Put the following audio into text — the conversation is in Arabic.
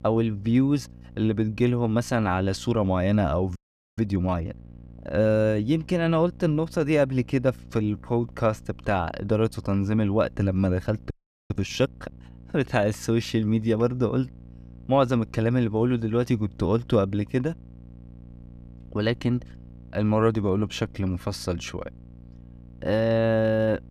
او الفيوز اللي بتجيلهم مثلا على صوره معينه او فيديو معين يمكن انا قلت النقطة دي قبل كده في البودكاست بتاع ادارة وتنظيم الوقت لما دخلت في الشق بتاع السوشيال ميديا برضو قلت معظم الكلام اللي بقوله دلوقتي كنت قلته قبل كده ولكن المرة دي بقوله بشكل مفصل شوية